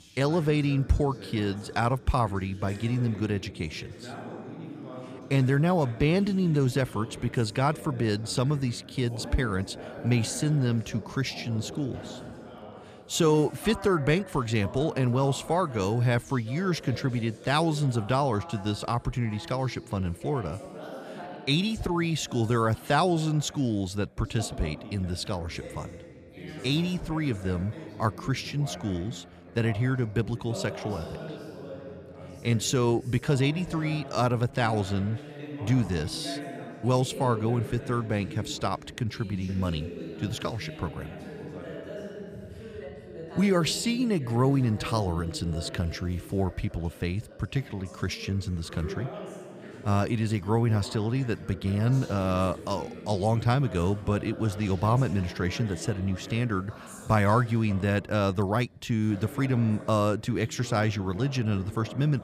elevating poor kids out of poverty by getting them good educations. And they're now abandoning those efforts because, God forbid, some of these kids' parents may send them to Christian schools. So Fifth Third Bank, for example, and Wells Fargo have for years contributed thousands of dollars to this Opportunity Scholarship Fund in Florida. Eighty-three schools, there are a thousand schools that participate in the scholarship fund. Eighty-three of them are Christian schools that adhere to biblical sexual ethics. And so, because 83 out of 1,000 do this, Wells Fargo and Fifth Third Bank have stopped contributing money to the scholarship program. We are seeing a growing intolerance in this country for people of faith, particularly Christians in this country. Uh, it is a growing hostility that began uh, a, a long time ago, but it was the Obama administration that set a new standard by arguing that uh, the right to the freedom uh, to exercise your religion under the First Amendment